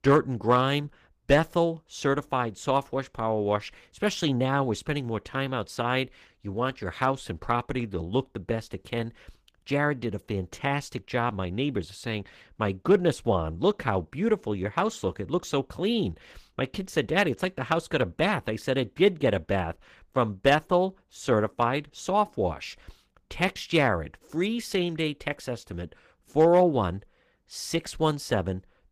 dirt and grime bethel certified soft wash power wash especially now we're spending more time outside you want your house and property to look the best it can jared did a fantastic job my neighbors are saying my goodness juan look how beautiful your house look it looks so clean my kids said daddy it's like the house got a bath i said it did get a bath from bethel certified soft wash text jared free same day text estimate